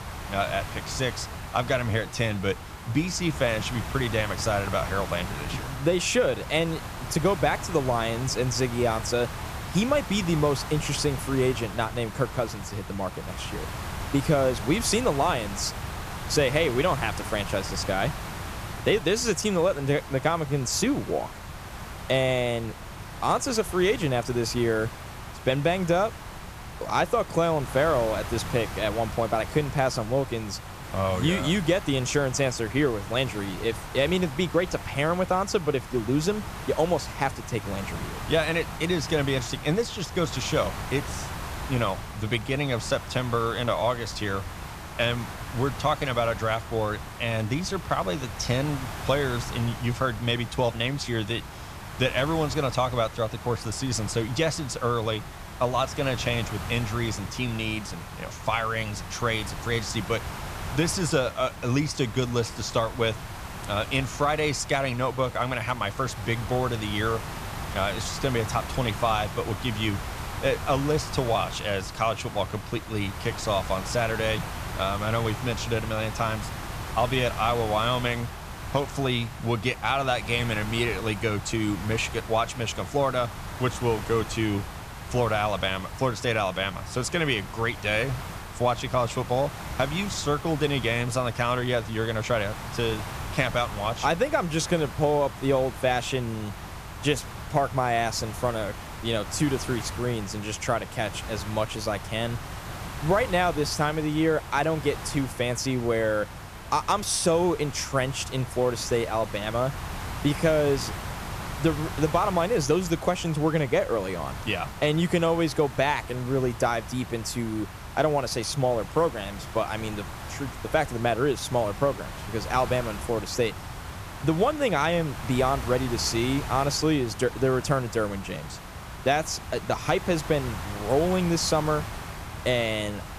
uh, at pick six. I've got him here at ten. But BC fans should be pretty damn excited about Harold Landry this year. They should. And to go back to the Lions and Ziggy Ansah, he might be the most interesting free agent not named Kirk Cousins to hit the market next year because we've seen the Lions say, "Hey, we don't have to franchise this guy." They, this is a team that let the, the and Sue walk, and Ansa's is a free agent after this year. It's been banged up. I thought Clay and Farrell at this pick at one point, but I couldn't pass on Wilkins. Oh you, yeah, you get the insurance answer here with Landry. If I mean it'd be great to pair him with Ansa, but if you lose him, you almost have to take Landry here. Yeah, and it, it is going to be interesting. And this just goes to show it's you know the beginning of September into August here, and. We're talking about a draft board, and these are probably the ten players, and you've heard maybe twelve names here that that everyone's going to talk about throughout the course of the season. So, yes, it's early. A lot's going to change with injuries and team needs, and you know, firings and trades and free agency. But this is a, a at least a good list to start with uh, in Friday's scouting notebook. I'm going to have my first big board of the year. Uh, it's just going to be a top twenty-five, but we'll give you a, a list to watch as college football completely kicks off on Saturday. Um, I know we've mentioned it a million times. I'll be at Iowa, Wyoming. Hopefully we'll get out of that game and immediately go to Michigan watch Michigan, Florida, which will go to Florida, Alabama, Florida State, Alabama. So it's gonna be a great day for watching college football. Have you circled any games on the calendar yet that you're gonna try to, to camp out and watch? I think I'm just gonna pull up the old fashioned just park my ass in front of you know two to three screens and just try to catch as much as I can. Right now, this time of the year, I don't get too fancy where I'm so entrenched in Florida State, Alabama, because the, the bottom line is those are the questions we're going to get early on. Yeah. And you can always go back and really dive deep into, I don't want to say smaller programs, but I mean, the truth, the fact of the matter is smaller programs because Alabama and Florida State, the one thing I am beyond ready to see, honestly, is der- the return of Derwin James. That's uh, the hype has been rolling this summer. And